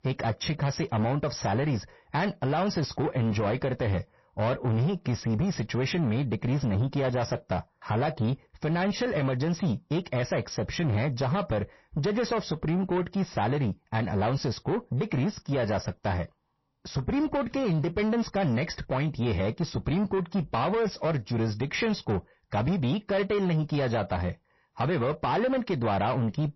एक अच्छे खासे amount of salaries and allowances को एंजॉय करते हैं और उन्हें किसी भी सिचुएशन में डिक्रीज नहीं किया जा सकता हालांकि फाइनेंशियल इमरजेंसी एक ऐसा एक्सेप्शन है जहां पर जजेस ऑफ सुप्रीम कोर्ट की सैलरी एंड अलाउंसेस को डिक्रीज किया जा सकता है सुप्रीम कोर्ट के इंडिपेंडेंस का नेक्स्ट पॉइंट यह है कि सुप्रीम कोर्ट की पावर्स और जुरिस्डिक्शन को कभी भी करटेल नहीं किया जाता है वह पार्लियामेंट के द्वारा उनकी